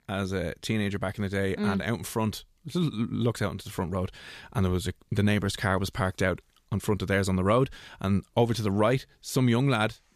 as a teenager back in the day, mm. and out in front, looked out into the front road, and there was a, the neighbor's car was parked out in front of theirs on the road, and over to the right, some young lad.